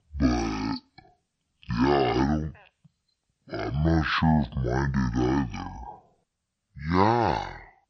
but yeah i don't i'm not sure if mine did either yeah